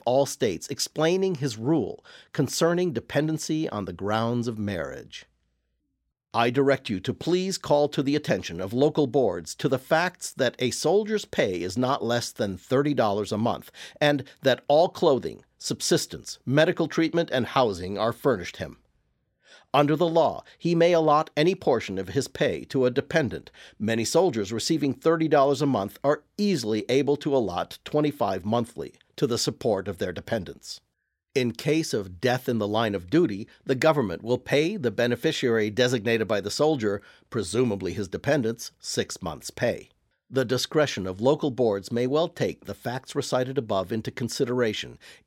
all states explaining his rule concerning dependency on the grounds of marriage. I direct you to please call to the attention of local boards to the facts that a soldier's pay is not less than $30 a month, and that all clothing, subsistence, medical treatment, and housing are furnished him. Under the law, he may allot any portion of his pay to a dependent; many soldiers receiving thirty dollars a month are easily able to allot twenty five monthly, to the support of their dependents. In case of death in the line of duty, the Government will pay the beneficiary designated by the soldier, presumably his dependents, six months' pay. The discretion of local boards may well take the facts recited above into consideration